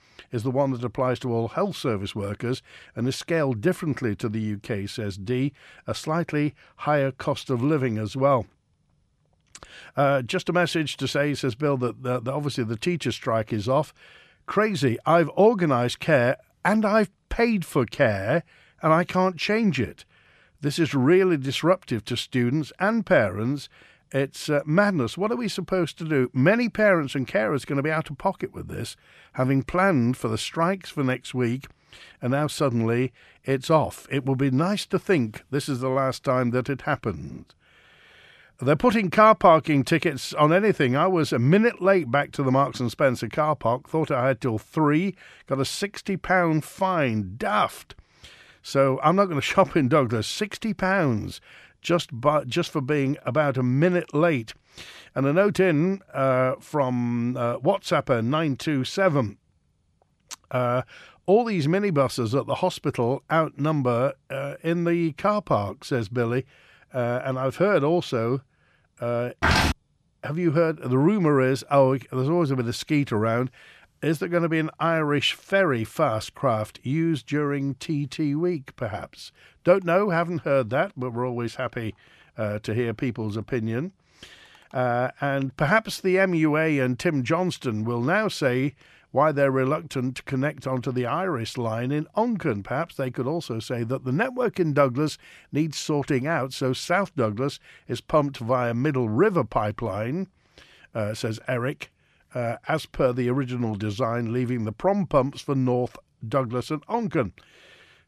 is the one that applies to all health service workers and is scaled differently to the UK. Says D, a slightly higher cost of living as well. Uh, just a message to say, says Bill, that, that, that obviously the teacher strike is off. Crazy. I've organised care. And I've paid for care, and I can't change it. This is really disruptive to students and parents. It's uh, madness. What are we supposed to do? Many parents and carers are going to be out of pocket with this, having planned for the strikes for next week, and now suddenly it's off. It will be nice to think this is the last time that it happened they're putting car parking tickets on anything. i was a minute late back to the marks and spencer car park. thought i had till three. got a 60 pound fine, daft. so i'm not going to shop in douglas. 60 pounds just, just for being about a minute late. and a note in uh, from uh, whatsapp 927. Uh, all these minibuses at the hospital outnumber uh, in the car park, says billy. Uh, and i've heard also, Uh, Have you heard? The rumour is, oh, there's always a bit of skeet around. Is there going to be an Irish ferry fast craft used during TT week, perhaps? Don't know, haven't heard that, but we're always happy uh, to hear people's opinion. Uh, And perhaps the MUA and Tim Johnston will now say. Why they're reluctant to connect onto the Iris line in Onkin. Perhaps they could also say that the network in Douglas needs sorting out. So South Douglas is pumped via Middle River pipeline, uh, says Eric, uh, as per the original design, leaving the prom pumps for North Douglas and Onkin.